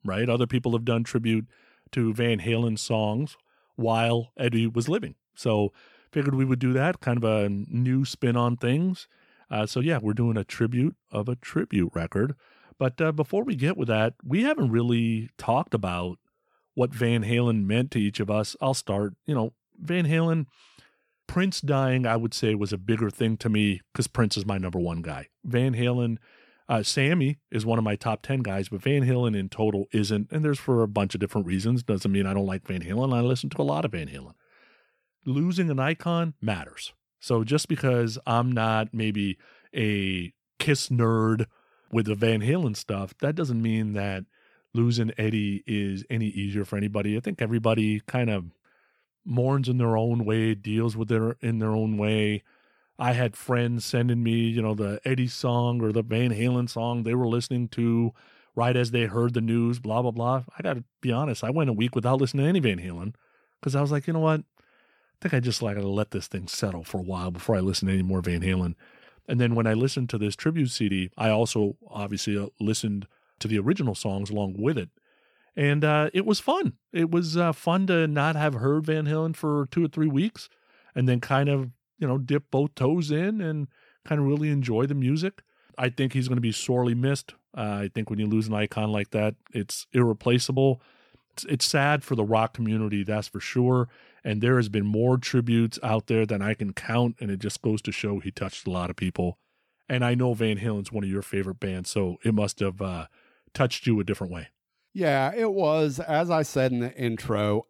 right? Other people have done tribute to Van Halen's songs while Eddie was living. So figured we would do that, kind of a new spin on things. Uh, so yeah, we're doing a tribute of a tribute record. But uh before we get with that, we haven't really talked about what Van Halen meant to each of us. I'll start, you know, Van Halen, Prince dying, I would say was a bigger thing to me because Prince is my number one guy. Van Halen, uh, Sammy is one of my top ten guys, but Van Halen in total isn't, and there's for a bunch of different reasons. Doesn't mean I don't like Van Halen. I listen to a lot of Van Halen. Losing an icon matters. So just because I'm not maybe a kiss nerd with the Van Halen stuff that doesn't mean that losing Eddie is any easier for anybody. I think everybody kind of mourns in their own way, deals with it in their own way. I had friends sending me, you know, the Eddie song or the Van Halen song they were listening to right as they heard the news, blah blah blah. I got to be honest, I went a week without listening to any Van Halen cuz I was like, you know what? I think I just like to let this thing settle for a while before I listen to any more Van Halen. And then when I listened to this tribute CD, I also obviously listened to the original songs along with it. And uh it was fun. It was uh, fun to not have heard Van Halen for 2 or 3 weeks and then kind of, you know, dip both toes in and kind of really enjoy the music. I think he's going to be sorely missed. Uh, I think when you lose an icon like that, it's irreplaceable. It's it's sad for the rock community, that's for sure and there has been more tributes out there than i can count and it just goes to show he touched a lot of people and i know van halen's one of your favorite bands so it must have uh, touched you a different way yeah it was as i said in the intro